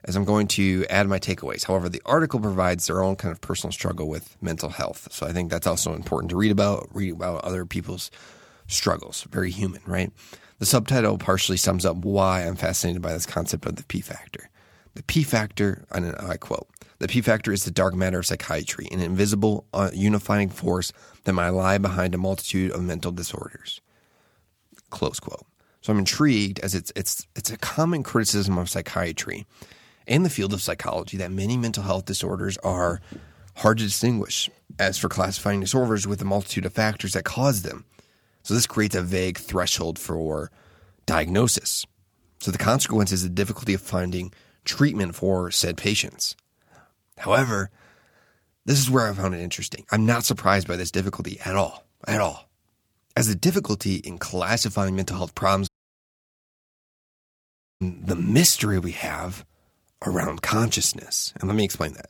As I'm going to add my takeaways. However, the article provides their own kind of personal struggle with mental health. So I think that's also important to read about. read about other people's struggles, very human, right? The subtitle partially sums up why I'm fascinated by this concept of the P factor. The P factor, and I quote, "The P factor is the dark matter of psychiatry, an invisible unifying force that might lie behind a multitude of mental disorders." Close quote so i'm intrigued as it's, it's, it's a common criticism of psychiatry in the field of psychology that many mental health disorders are hard to distinguish as for classifying disorders with a multitude of factors that cause them so this creates a vague threshold for diagnosis so the consequence is the difficulty of finding treatment for said patients however this is where i found it interesting i'm not surprised by this difficulty at all at all as the difficulty in classifying mental health problems the mystery we have around consciousness. and let me explain